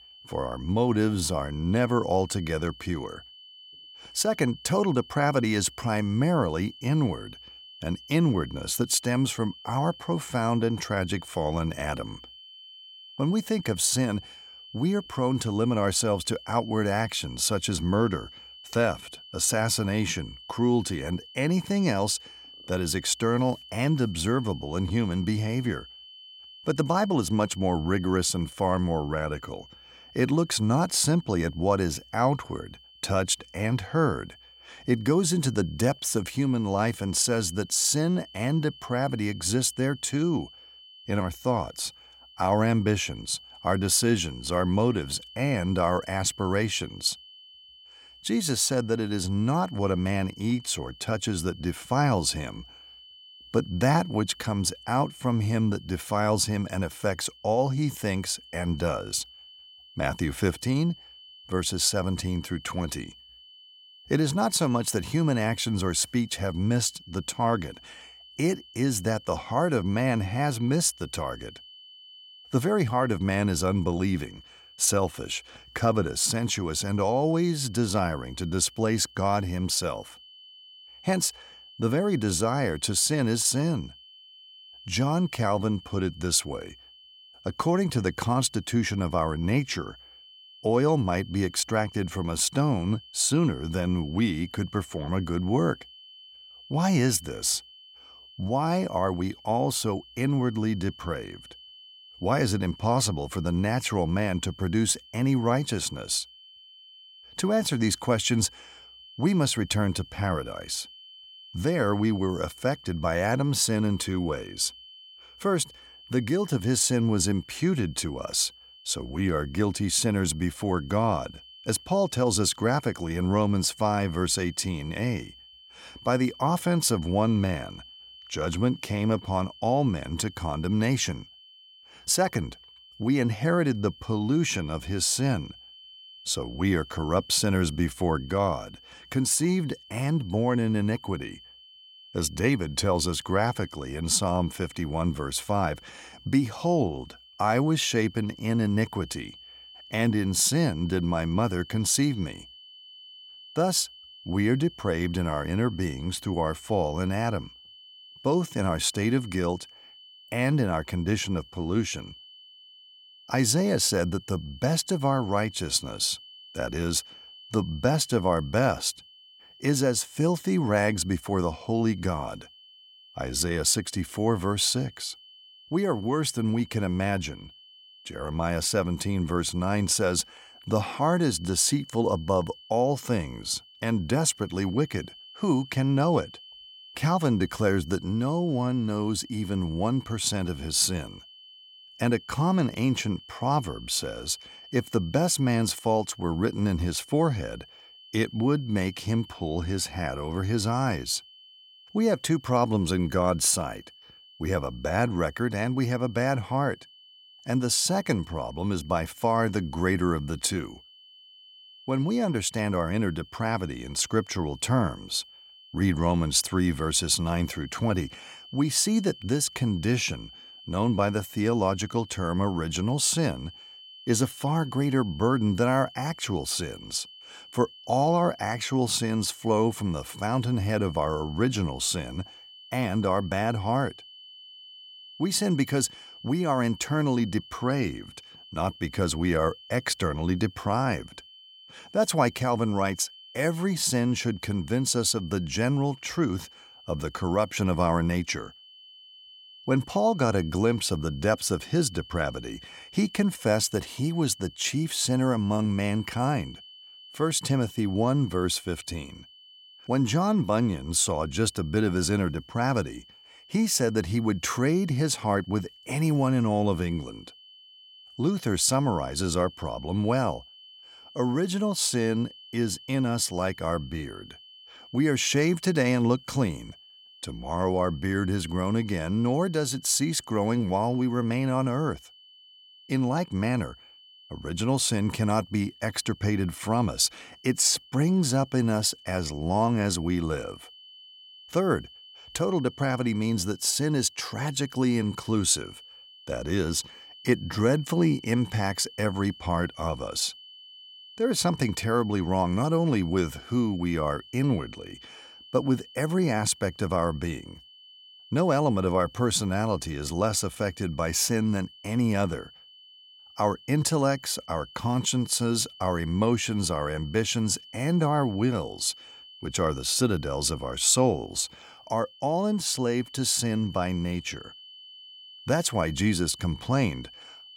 for our motives are never altogether pure second total depravity is primarily inward an inwardness that stems from our profound and tragic fallen adam when we think of sin we are prone to limit ourselves to outward actions such as murder, theft, assassination, cruelty, and anything else that is external and observable in human behavior. But the Bible is much more rigorous and far more radical. It looks not simply at what is outward, touched, and heard, it goes into the depths of human life and says that sin and depravity exist there too, in our thoughts, our ambitions. Our decisions, our motives, and our aspirations. Jesus said that it is not what a man eats or touches that defiles him, but that which comes out from him that defiles him and affects all he thinks and does. Matthew 15, verses 17 through 20. It is not so much that human actions or speech have missed the target, it is that the heart of man has missed the target. The very heart of man is unbelieving, selfish, covetous, sensuous, and always desiring to displace God Himself. Hence, the very desire to sin is sin. John Calvin put it this way, According to the constitution of our nature, oil might be extracted from a stone sooner than we could perform a good work. Why is this? Why are we all so inwardly depraved? why is it impossible for the natural man to produce any righteousness to answer these questions we must return to paradise there we were affected by adam's sin in two ways first the guilt of his sin was imputed to us so we are guilty sinners before god as paul tells us graphically in romans 5 verse 18a by the offense of one man judgment came upon all men to condemnation Second, we inherited the pollution of his sin. So we are corrupt sinners before God, conceived and born in iniquity. As David tells us graphically in Psalm 51, verse 5, Behold, I was shapen in iniquity, and in sin did my mother conceive me. Thus, we are depraved in our inner beings through our fall in Adam, both in our state of guilt. And in our condition of pollution. Isaiah said that the best of our righteousness, that is, the best of our best, is as filthy rags before the holy God. Isaiah 64, verse 6. We are worse than we can imagine. Jeremiah 17, verse 9 says, The heart is deceitful above all things, and desperately wicked. Who can know it? Calvin declares that no one knows even 1% of his sin. And a common ancient proverb says, if the best man's faults were written in his forehead, it would make him pull his hat over his eyes. We have two problems in God's sight. We have a bad record and we have a bad heart. And the second problem is by far the greater of the two. When we understand our inner depravity in scriptural terms, Read Romans 3 verses 9 through 20. We see that this condition, known by the theological term original sin, is a far greater burden than our actual sins, for all our actual sins flow from the fountainhead of our original sin and our bad heart. We sin because we are internally depraved, not because we are externally deprived. That's why Calvin writes, every sin should convince us of the general truth of the corruption of our nature. When Paul got a glimpse of the depths of his depravity, he confessed that he was the chief sinner among mankind. 1 Timothy 1 verse 15. When John Bunyan saw just a bit of his inner depravity, he said that he would trade his heart with anyone in all of England. Luther summarizes our problem well. Original sin is in us like our beard. We are shaved today and look clean. Tomorrow our beard has grown again, nor does it cease growing while we remain on earth. In like manner, original sin cannot be extirpated from us. It springs up in us as long as we live. Third, total depravity means that sin is tragically inclusive. That is, it dreadfully impacts every part of us. There is something terribly wrong not only with who we are inwardly, but with every aspect of our being. No element of our personality is less affected by sin than any other. Our intellects, our consciences, our emotions, our ambitions, and our wills, which are the citadels of our souls, are all enslaved to sin by nature. That's why Jesus complained,